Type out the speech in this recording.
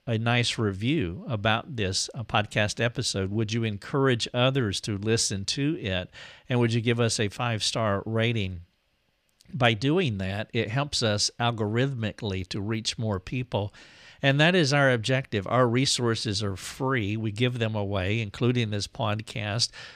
a nice review about this podcast episode? Would you encourage others to listen to it? And would you give us a five star rating? By doing that, it helps us algorithmically to reach more people. And that is our objective. Our resources are free. We give them away, including this podcast.